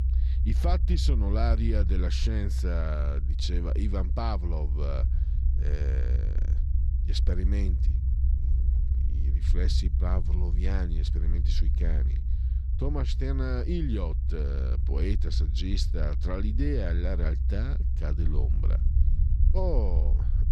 I fatti sono l'aria della scienza, diceva Ivan Pavlov, eh, gli esperimenti, i, i riflessi pavloviani, gli esperimenti sui cani. Thomas Stern, illiot, poeta saggista. Tra l'idea e la realtà cade l'ombra, o. Oh.